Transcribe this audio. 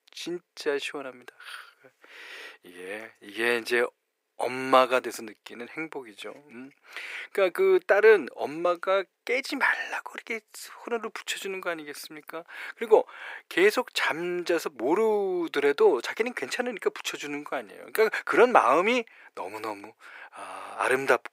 진짜 시원합니다. 예, 이게 이제. 엄마가 돼서 느끼는 행복이죠. 음. 그러니까 그 딸은 엄마가 깨지 말라고 이렇게 손으로 붙여주는 거 아니겠습니까? 그리고 계속 잠자서 모르더라도 자기는 괜찮으니까 붙여주는 거 아니에요. 그러니까 그런 마음이 너무너무 아,